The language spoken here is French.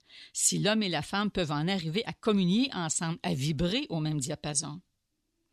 si l'homme et la femme peuvent en arriver à communier ensemble, à vibrer au même diapason.